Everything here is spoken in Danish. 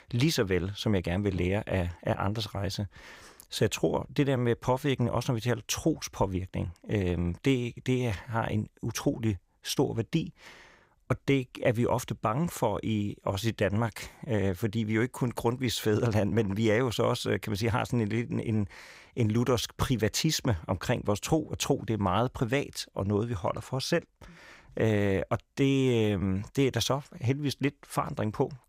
lige så vel, som jeg gerne vil lære af, af, andres rejse. Så jeg tror, det der med påvirkning, også når vi taler trospåvirkning, øh, det, det, har en utrolig stor værdi, og det er vi ofte bange for, i, også i Danmark, øh, fordi vi jo ikke kun grundvis fædreland, men vi er jo så også, kan man sige, har sådan en, en, en, luthersk privatisme omkring vores tro, og tro, det er meget privat, og noget, vi holder for os selv. Øh, og det, øh, det er der så heldigvis lidt forandring på,